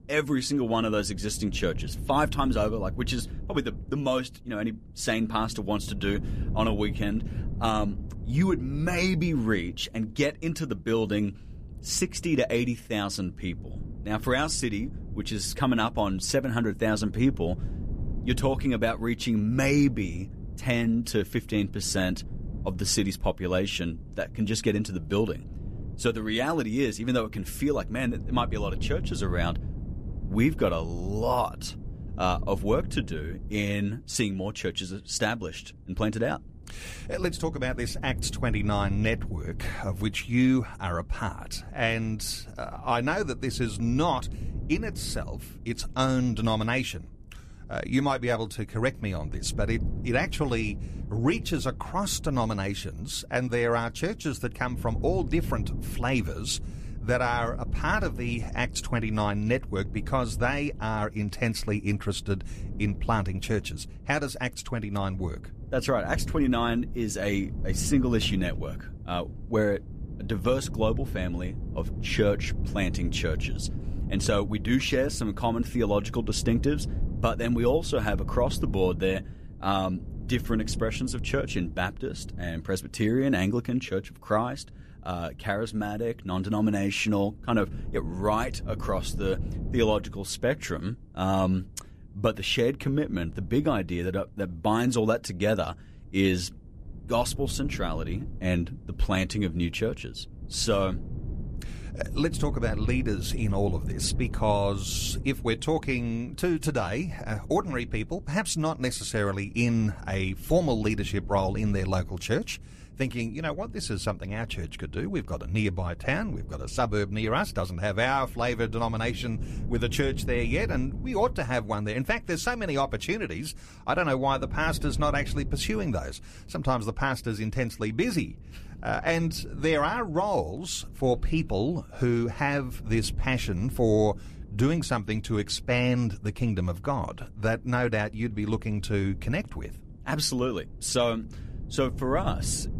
every single one of those existing churches five times over, like which is probably the, the most you know, any sane pastor wants to do on a weekend, um, you would maybe reach and get into the building sixty to eighty thousand people. Now, for our city, which is coming up on seven hundred thousand people, you're talking about reaching maybe ten to fifteen percent of the city's population that can just get into the building. So, the reality is, even though it can feel like, man, there might be a lot of churches around, we've got a lot uh, of work to do in seeing more churches established and planted out. Let's talk about this Acts 29 network of which you are a part. And uh, I know that this is not in itself its own denomination. Uh, you might be able to correct me on this, but it it actually reaches across denominations and there are churches that come from all different flavors that are a part of the Acts 29 network because they are intensely interested in planting churches. How does Acts 29 work? That's right. Acts 29 is a a single issue network uh, where a diverse global family of church planting churches and so we do share some common theological distinctives, but then we also have across the board there um, different expressions of church: in Baptist and Presbyterian, Anglican Church of Christ, uh, Charismatic, non-denominational, kind of yeah, right across the theological spectrum. Um, but the shared commitment, the big idea that uh, that binds all that together, is gospel centrality and the planting of new churches. So. Let's talk about leaders in all of this, because if we're talking to today, uh, ordinary people, perhaps not necessarily in a formal leadership role in their local church, thinking, you know what, this is something our church could do. We've got a nearby town, we've got a suburb near us, doesn't have our flavour denomination with a church there yet, and we ought to have one there. In fact, there's so many opportunities, I don't know why the pastor's not actually pursuing those. Sometimes the pastor's intensely busy. Uh, and there are roles for people who have this passion for doing something to expand the kingdom of God that no doubt you'd be looking to connect with absolutely so so for us,